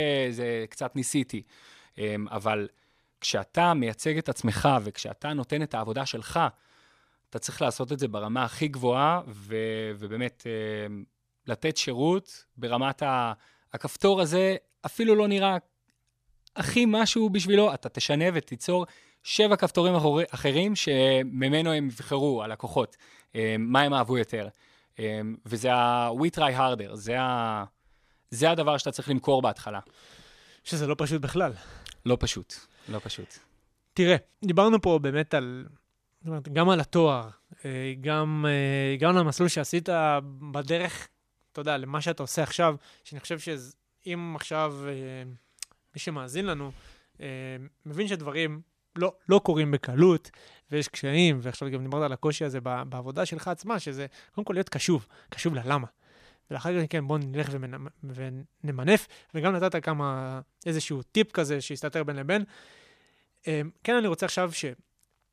זה קצת ניסיתי. אבל כשאתה מייצג את עצמך, וכשאתה נותן את העבודה שלך, אתה צריך לעשות את זה ברמה הכי גבוהה, ו- ובאמת, לתת שירות ברמת הכפתור הזה, אפילו לא נראה... הכי משהו בשבילו, אתה תשנה ותיצור שבע כפתורים אחרים שממנו הם יבחרו, הלקוחות, מה הם אהבו יותר. וזה ה-we a- try harder, זה, a- זה הדבר שאתה צריך למכור בהתחלה. שזה לא פשוט בכלל. לא פשוט, לא פשוט. תראה, דיברנו פה באמת על, גם על התואר, גם, גם על המסלול שעשית בדרך, אתה יודע, למה שאתה עושה עכשיו, שאני חושב שאם עכשיו... מי שמאזין לנו, מבין שדברים לא, לא קורים בקלות, ויש קשיים, ועכשיו גם דיברת על הקושי הזה בעבודה שלך עצמה, שזה קודם כל להיות קשוב, קשוב ללמה. ולאחר כך כן בואו נלך ונמנף, וגם נתת כמה, איזשהו טיפ כזה, שיסתתר בין לבין. כן, אני רוצה עכשיו